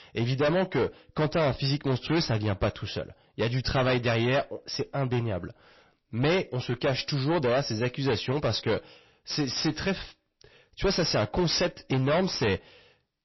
Évidemment que quand tu as un physique monstrueux, ça vient pas tout seul. Il y a du travail derrière, c'est indéniable. Mais on se cache toujours derrière ces accusations parce que c'est, c'est très... F... Tu vois, ça c'est un concept énorme. C'est...